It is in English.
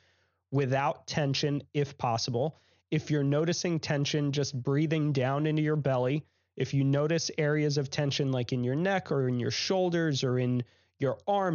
without tension, if possible. If you're noticing tension, just breathing down into your belly. If you notice areas of tension, like in your neck or in your shoulders or in your